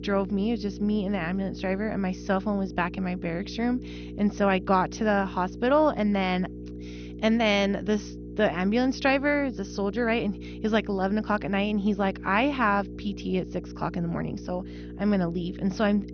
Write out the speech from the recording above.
drove me it was just me and the ambulance driver and my cell phone was back in my barracks room and so i got to the hospital and then and then this the ambulance driver is a soldier right and he's like 11 o'clock at night and he's like i have pt at six o'clock in the morning so i'm gonna leave and so i'm